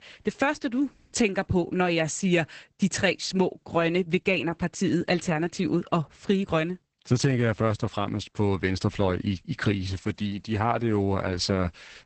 Det første du tænker på, når jeg siger de tre små grønne, veganerpartiet, Alternativet og Frie Grønne så tænker jeg først og fremmest på Venstrefløj i, i krise, fordi de har det jo altså